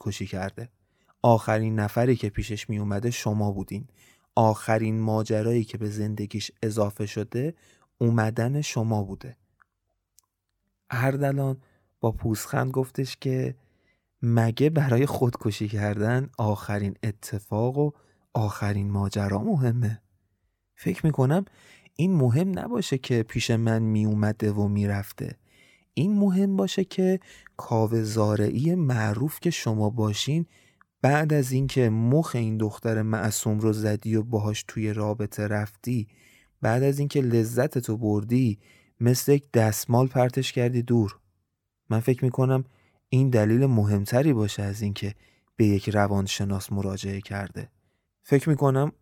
کرده آخرین نفری که پیشش می اومده شما بودین آخرین ماجرایی که به زندگیش اضافه شده اومدن شما بوده اردلان با پوزخند گفتش که مگه برای خودکشی کردن آخرین اتفاق و آخرین ماجرا مهمه فکر میکنم این مهم نباشه که پیش من می اومده و میرفته. این مهم باشه که کاوه زارعی معروف که شما باشین بعد از اینکه مخ این دختر معصوم رو زدی و باهاش توی رابطه رفتی بعد از اینکه لذت تو بردی مثل یک دستمال پرتش کردی دور من فکر میکنم این دلیل مهمتری باشه از اینکه به یک روانشناس مراجعه کرده فکر میکنم